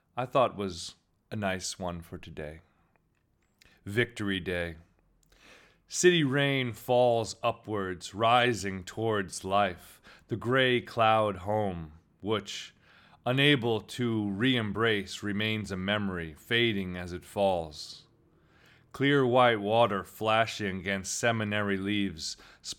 I thought was a nice one for today. Victory Day. City rain falls upwards, rising towards life, the gray cloud home, which Unable to re embrace, remains a memory, fading as it falls. Clear white water flashing against seminary leaves,